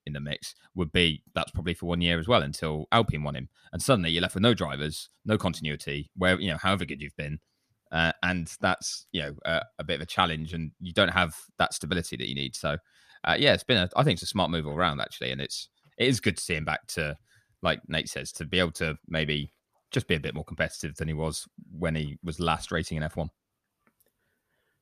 in the mix would be that's probably for one year as well until alpine won him and suddenly you're left with no drivers no continuity where you know however good you've been uh, and that's you know uh, a bit of a challenge and you don't have that stability that you need so uh, yeah it's been a, i think it's a smart move all around actually and it's it is good to see him back to like nate says to be able to maybe just be a bit more competitive than he was when he was last rating in f1